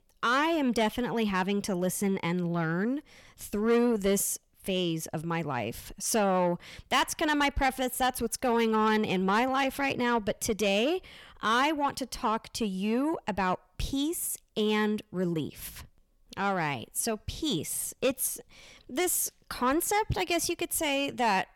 I am definitely having to listen and learn through this phase of my life. So that's kind of my preface. That's what's going on in my life right now. But today, I want to talk to you about peace and relief. All right. So, peace, it's this concept, I guess you could say, that